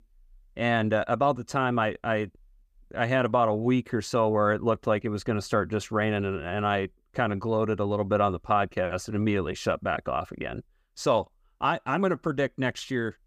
And uh, about the time I I i had about a week or so where it looked like it was going to start just raining and, and i kind of gloated a little bit on the podcast and immediately shut back off again so I, i'm going to predict next year